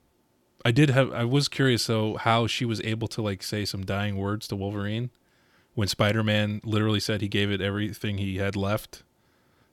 I did have. I was curious, though, how she was able to like say some dying words to Wolverine when Spider-Man literally said he gave it everything he had left